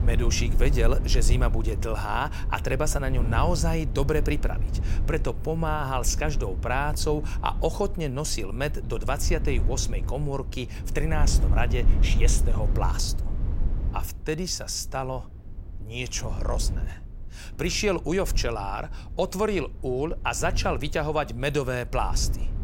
Medúšik vedel, že zima bude dlhá a treba sa na ňu naozaj dobre pripraviť. Preto pomáhal s každou prácou a ochotne nosil med do 28. komórky v 13. rade 6. plástu. A vtedy sa stalo niečo hrozné. Prišiel Ujov čelár, otvoril úl a začal vyťahovať medové plásty.